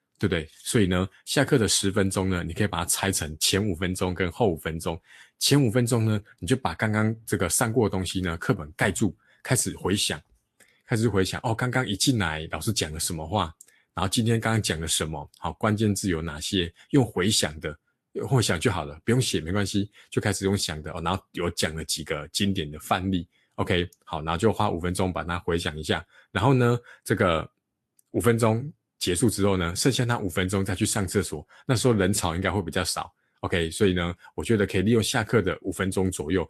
对不对？所以呢，下课的十分钟呢，你可以把它拆成前五分钟跟后五分钟。前五分钟呢，你就把刚刚这个上过的东西呢，课本盖住，开始回想，开始回想哦，刚刚一进来老师讲了什么话，然后今天刚刚讲了什么，好，关键字有哪些，用回想的。幻想就好了，不用写没关系，就开始用想的哦。然后有讲了几个经典的范例，OK，好，然后就花五分钟把它回想一下。然后呢，这个五分钟结束之后呢，剩下那五分钟再去上厕所，那时候人潮应该会比较少，OK。所以呢，我觉得可以利用下课的五分钟左右